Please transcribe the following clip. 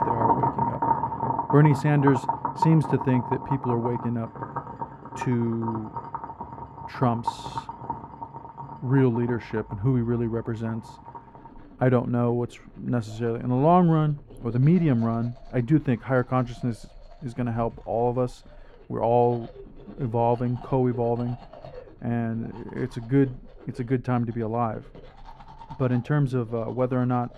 they are waking up bernie sanders seems to think that people are waking up to trump's real leadership and who he really represents i don't know what's necessarily in the long run or the medium run i do think higher consciousness is going to help all of us we're all evolving co-evolving and it's a good it's a good time to be alive but in terms of uh, whether or not